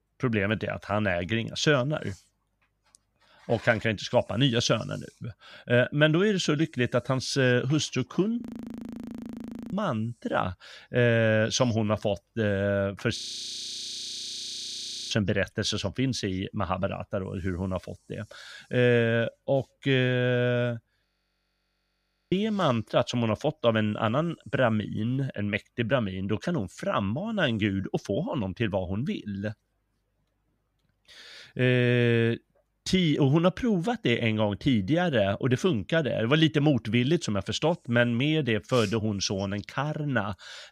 Problemet är att han äger inga söner. Och han kan inte skapa nya söner nu. Men då är det så lyckligt att hans hustru Kunti, mantra eh, som hon har fått eh, för alltså en berättelse som finns i Mahabharata och hur hon har fått det. Eh, och eh, det mantrat som hon har fått av en annan brahmin, en mäktig brahmin, då kan hon frammana en gud och få honom till vad hon vill. Eh, och Hon har provat det en gång tidigare och det funkade. Det var lite motvilligt, som jag förstått, men med det födde hon sonen Karna.